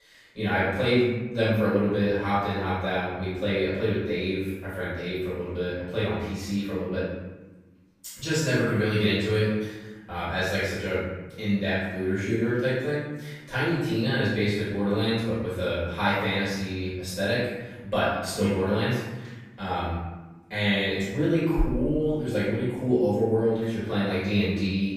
you know i played them for a little bit hopped in hopped out we play i played with dave our friend dave for a little bit i played on pc for a little bit just never could really get into it um as like such a in-depth looter shooter type thing tiny tina is basically borderlands but with a high fantasy aesthetic but it's still mm-hmm. borderlands um and it's really cool. There's like a really cool overworld because you're playing like D and D